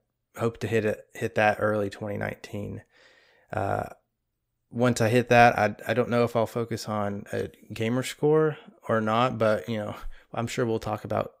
hope to hit it hit that early 2019. Uh, once I hit that, I I don't know if I'll focus on a gamer score or not, but you know I'm sure we'll talk about